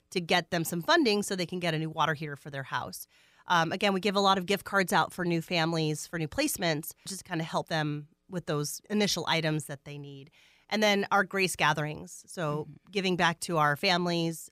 to get them some funding so they can get a new water heater for their house. Um, again, we give a lot of gift cards out for new families for new placements, just to kind of help them with those initial items that they need. And then our grace gatherings. So, mm-hmm. giving back to our families